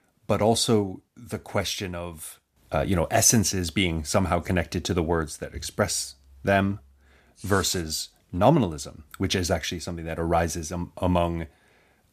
but also the question of uh, you know essences being somehow connected to the words that express them, versus nominalism, which is actually something that arises among